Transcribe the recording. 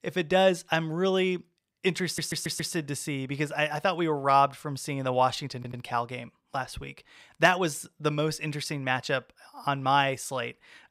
if it does, I'm really interested to see because I, I thought we were robbed from seeing the Washington Cal game last week. That was the most interesting matchup on my slate,